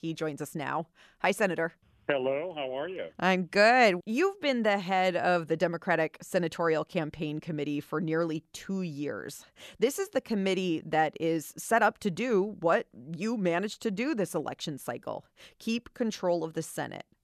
He joins us now. Hi, Senator. Hello, how are you? I'm good. You've been the head of the Democratic Senatorial Campaign Committee for nearly two years. This is the committee that is set up to do what you managed to do this election cycle keep control of the Senate.